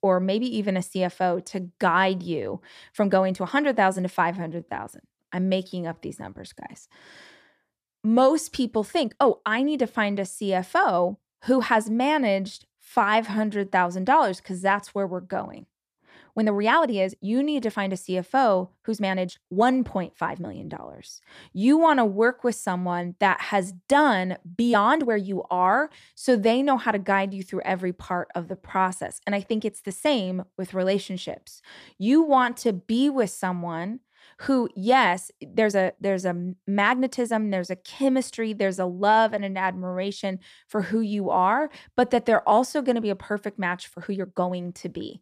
or maybe even a CFO to guide you from going to 100,000 to 500,000 I'm making up these numbers, guys. Most people think, oh, I need to find a CFO who has managed $500,000 because that's where we're going. When the reality is, you need to find a CFO who's managed. 1.5 1.5 million dollars. You want to work with someone that has done beyond where you are so they know how to guide you through every part of the process. And I think it's the same with relationships. You want to be with someone who yes, there's a there's a magnetism, there's a chemistry, there's a love and an admiration for who you are, but that they're also going to be a perfect match for who you're going to be.